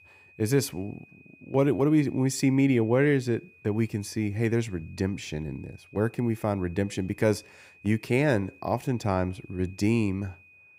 is this: what, what do we when we see media? What is it that we can see? Hey, there's redemption in this. Where can we find redemption? Because you can oftentimes redeem